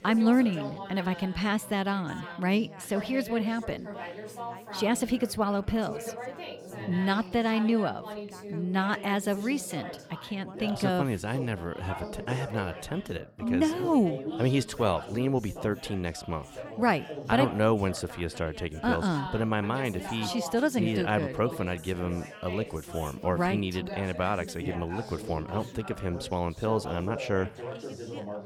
I'm learning and if I can pass that on, right? So here's what happened She asked if he could swallow pills. Not that I knew of. Not as of recent. I can't think so of. So funny is I never have. Att- I have not attempted it because no. I mean, he's twelve. Liam will be thirteen next month. Right. But I don't I... know when Sophia started taking pills, uh-uh. but in my mind, if he she still doesn't need do ibuprofen, I'd give him a liquid form. Or right. if he needed antibiotics, I would give him a liquid form. I don't think of him swallowing pills, and I'm not sure